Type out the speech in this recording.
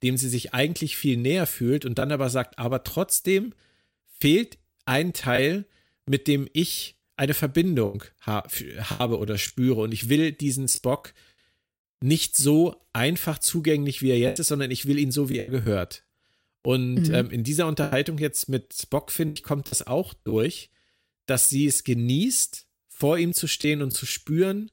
dem sie sich eigentlich viel näher fühlt und dann aber sagt, aber trotzdem fehlt ein Teil, mit dem ich eine Verbindung ha- f- habe oder spüre und ich will diesen Spock nicht so einfach zugänglich, wie er jetzt ist, sondern ich will ihn so, wie er gehört. Und mhm. ähm, in dieser Unterhaltung jetzt mit Spock finde ich, kommt das auch durch, dass sie es genießt, vor ihm zu stehen und zu spüren,